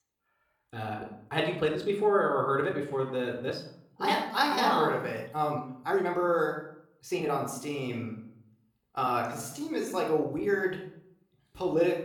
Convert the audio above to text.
uh, had you played this before or heard of it before the this? No, I I no. have heard of it. Um, I remember seeing it on Steam because uh, Steam is like a weird politic